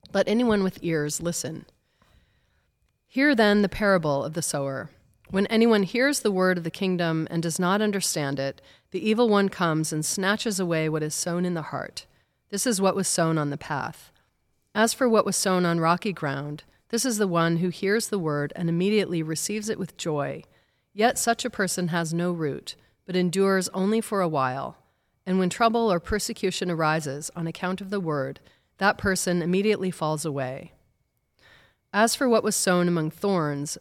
Let anyone with ears listen. Hear then the parable of the sower. When anyone hears the word of the kingdom and does not understand it, the evil one comes and snatches away what is sown in the heart. This is what was sown on the path. As for what was sown on rocky ground, this is the one who hears the word and immediately receives it with joy. Yet such a person has no root, but endures only for a while. And when trouble or persecution arises on account of the word, that person immediately falls away. As for what was sown among thorns,